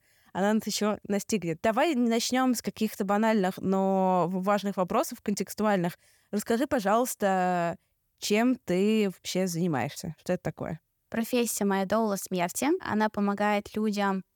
она нас еще настигнет. Давай начнем с каких-то банальных, но важных вопросов, контекстуальных. Расскажи, пожалуйста, чем ты вообще занимаешься? Что это такое? Профессия моя доула смерти. Она помогает людям,